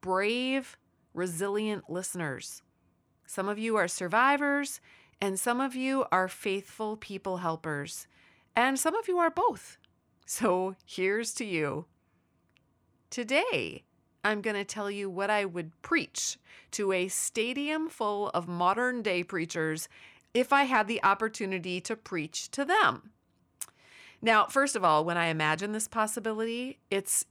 brave, resilient listeners. Some of you are survivors. And some of you are faithful people helpers, and some of you are both. So here's to you. Today, I'm gonna tell you what I would preach to a stadium full of modern day preachers if I had the opportunity to preach to them. Now, first of all, when I imagine this possibility, it's